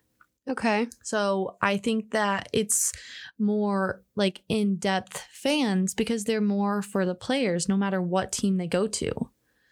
Okay. So I think that it's more like in depth fans because they're more for the players, no matter what team they go to.